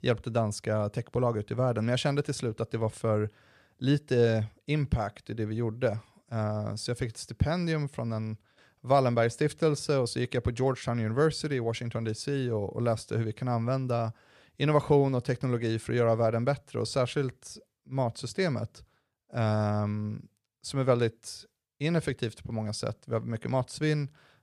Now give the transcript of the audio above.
hjälpte danska techbolag ut i världen. Men jag kände till slut att det var för lite impact i det vi gjorde. Uh, så jag fick ett stipendium från en Wallenberg-stiftelse och så gick jag på Georgetown University i Washington DC och, och läste hur vi kan använda innovation och teknologi för att göra världen bättre och särskilt matsystemet um, som är väldigt ineffektivt på många sätt, vi har mycket matsvinn,